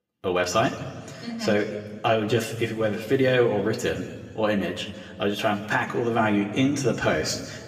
a website. Mm-hmm. So I would just, if whether it's video or written or image, I would just try and pack all the value into the post.